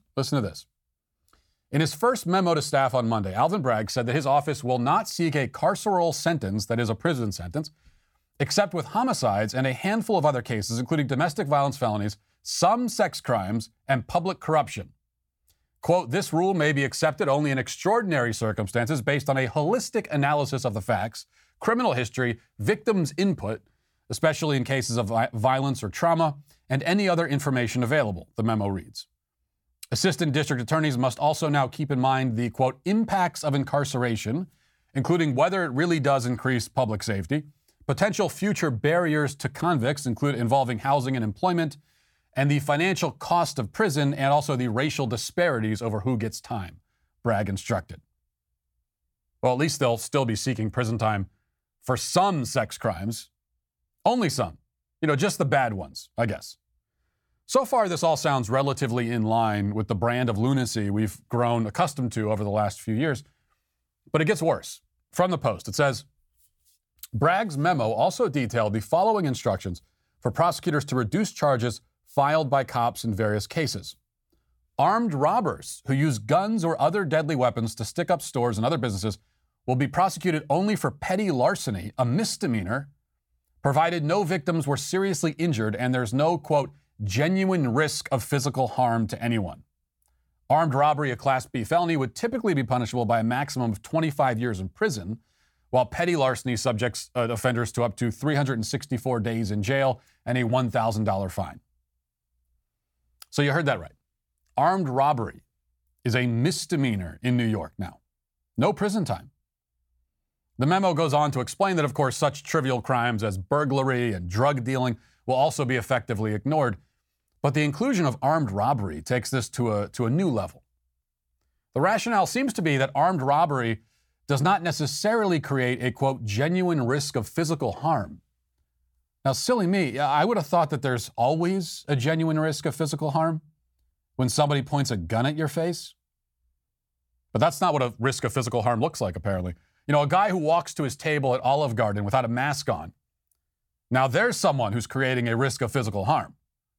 Listen to this. In his first memo to staff on Monday, Alvin Bragg said that his office will not seek a carceral sentence that is a prison sentence except with homicides and a handful of other cases including domestic violence felonies some sex crimes and public corruption quote this rule may be accepted only in extraordinary circumstances based on a holistic analysis of the facts criminal history victim's input especially in cases of violence or trauma and any other information available the memo reads assistant district attorneys must also now keep in mind the quote impacts of incarceration including whether it really does increase public safety Potential future barriers to convicts include involving housing and employment, and the financial cost of prison and also the racial disparities over who gets time, Bragg instructed. Well, at least they'll still be seeking prison time for some sex crimes. Only some. You know, just the bad ones, I guess. So far, this all sounds relatively in line with the brand of lunacy we've grown accustomed to over the last few years, but it gets worse. From the post, it says. Bragg's memo also detailed the following instructions for prosecutors to reduce charges filed by cops in various cases. Armed robbers who use guns or other deadly weapons to stick up stores and other businesses will be prosecuted only for petty larceny, a misdemeanor, provided no victims were seriously injured and there's no, quote, genuine risk of physical harm to anyone. Armed robbery, a Class B felony, would typically be punishable by a maximum of 25 years in prison while petty larceny subjects uh, offenders to up to 364 days in jail and a $1000 fine. So you heard that right. Armed robbery is a misdemeanor in New York now. No prison time. The memo goes on to explain that of course such trivial crimes as burglary and drug dealing will also be effectively ignored, but the inclusion of armed robbery takes this to a to a new level. The rationale seems to be that armed robbery does not necessarily create a quote, genuine risk of physical harm. Now, silly me, I would have thought that there's always a genuine risk of physical harm when somebody points a gun at your face. But that's not what a risk of physical harm looks like, apparently. You know, a guy who walks to his table at Olive Garden without a mask on, now there's someone who's creating a risk of physical harm.